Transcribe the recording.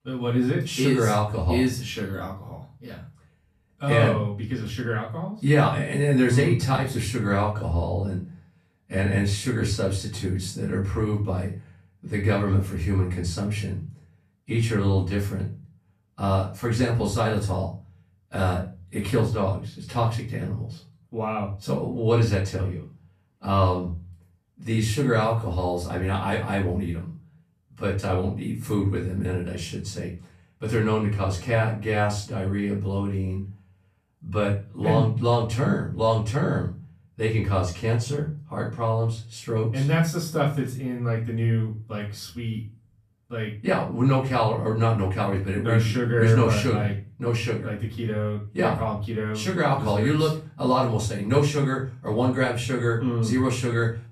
but what is it sugar is, alcohol is sugar alcohol yeah and, oh because of sugar alcohols yeah and, and there's mm-hmm. eight types of sugar alcohol and and and sugar substitutes that are approved by the government for human consumption each are a little different uh, for example xylitol uh, it kills dogs it's toxic to animals wow so what does that tell you um, these sugar alcohols i mean I, I won't eat them but i won't eat food with them in it i should say but they're known to cause ca- gas diarrhea bloating but long and- long term long term they can cause cancer Heart problems, strokes, and that's the stuff that's in like the new like sweet, like yeah, well, no calories, or not no calories, but it no re- sugar, there's no sugar, like, no sugar, like the keto, yeah, like call them keto sugar alcohol. Desserts. You look, a lot of them will say no sugar or one gram sugar, mm. zero sugar,